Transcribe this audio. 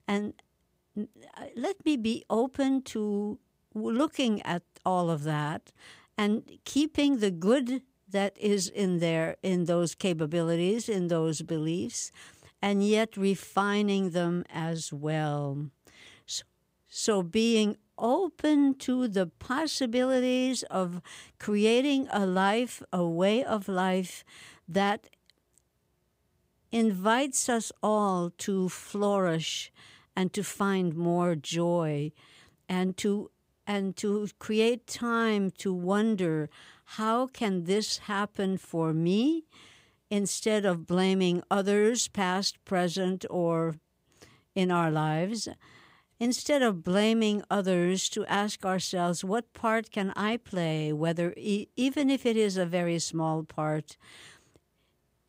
and let me be open to looking at all of that and keeping the good that is in there in those capabilities in those beliefs and yet refining them as well so being open to the possibilities of creating a life a way of life that invites us all to flourish and to find more joy and to and to create time to wonder how can this happen for me instead of blaming others past present or in our lives instead of blaming others to ask ourselves what part can i play whether e- even if it is a very small part